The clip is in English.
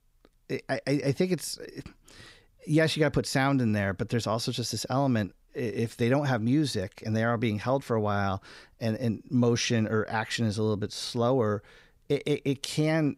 I, I, I think it's. It, Yes, you got to put sound in there, but there's also just this element. If they don't have music and they are being held for a while, and and motion or action is a little bit slower, it it it can